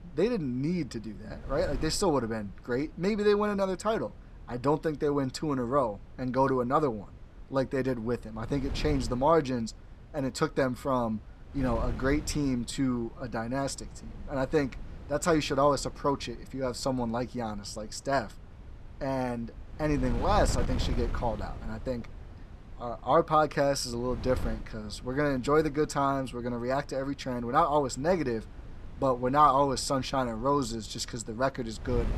They didn't need to do that, right? Like, they still would have been great. Maybe they win another title. I don't think they win two in a row and go to another one like they did with him. I think it changed the margins and it took them from, you know, a great team to a dynastic team. And I think that's how you should always approach it if you have someone like Giannis, like Steph. And anything less, I think, should get called out. And I think our, our podcast is a little different because we're going to enjoy the good times. We're going to react to every trend. We're not always negative. But we're not always sunshine and roses just cause the record is good